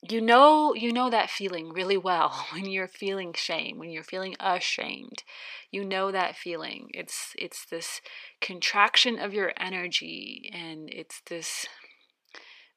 you know, you know that feeling really well when you're feeling shame, when you're feeling ashamed. You know that feeling. It's it's this contraction of your energy and it's this